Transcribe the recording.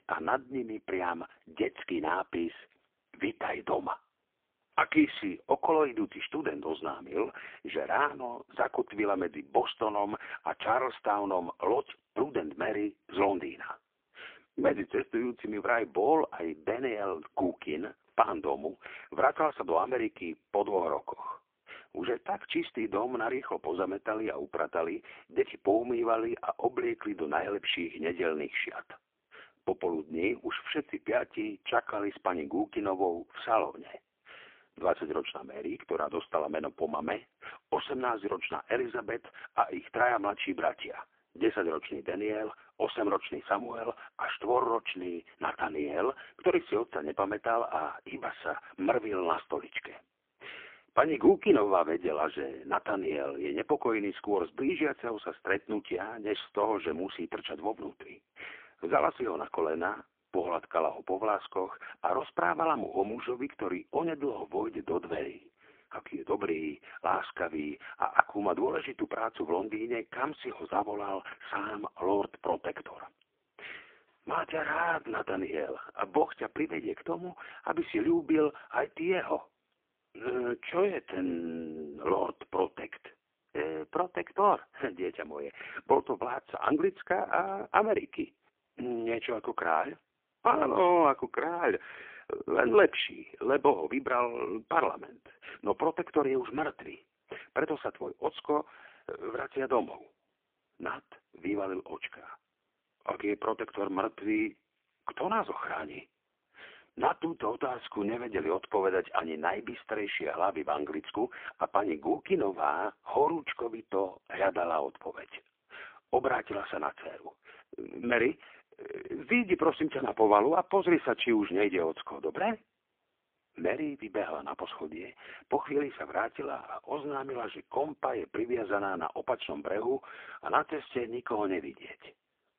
a nad nimi priam detský nápis Vitaj doma. Akýsi okoloidúci študent oznámil, že ráno zakotvila medzi Bostonom a Charlestownom loď Prudent Mary z Londýna. Medzi cestujúcimi vraj bol aj Daniel Cookin, pán domu, vracal sa do Ameriky po dvoch rokoch. Už tak čistý dom narýchlo pozametali a upratali, deti poumývali a obliekli do najlepších nedelných šiat. Popoludní už všetci piati čakali s pani Gúkinovou v salóne. 20-ročná Mary, ktorá dostala meno po mame, 18-ročná Elizabeth a ich traja mladší bratia, 10-ročný Daniel, 8-ročný Samuel a 4-ročný Nathaniel, ktorý si otca nepamätal a iba sa mrvil na stoličke. Pani Gúkinová vedela, že Nathaniel je nepokojný skôr z blížiaceho sa stretnutia, než z toho, že musí trčať vo vnútri. Vzala si ho na kolena, pohľadkala ho po vláskoch a rozprávala mu o mužovi, ktorý onedlho vojde do dverí. Aký je dobrý, láskavý a akú má dôležitú prácu v Londýne, kam si ho zavolal sám Lord Protektor. Má ťa rád, Nathaniel, a Boh ťa privedie k tomu, aby si ľúbil aj tieho, čo je ten Lord Protect? E, protektor, dieťa moje. Bol to vládca Anglicka a Ameriky. Niečo ako kráľ? Áno, ako kráľ. Len lepší, lebo ho vybral parlament. No, protektor je už mŕtvy. Preto sa tvoj ocko vracia domov. Nad vyvalil očka. Ak je protektor mŕtvy, kto nás ochráni? Na túto otázku nevedeli odpovedať ani najbystrejšie hlavy v Anglicku a pani Gúkinová horúčkovito hľadala odpoveď. Obrátila sa na dceru. Mary, vyjdi prosím ťa na povalu a pozri sa, či už nejde ocko, dobre? Mary vybehla na poschodie, po chvíli sa vrátila a oznámila, že kompa je priviazaná na opačnom brehu a na ceste nikoho nevidieť